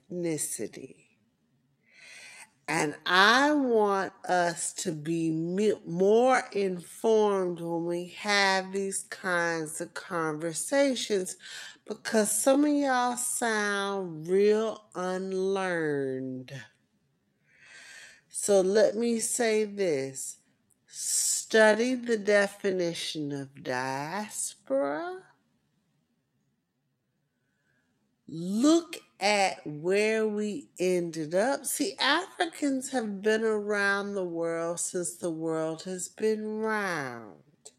And I want us to be more informed when we have these kinds of conversations because some of y'all sound real unlearned. So let me say this. Study the definition of diaspora. Look at where we ended up. See, Africans have been around the world since the world has been round.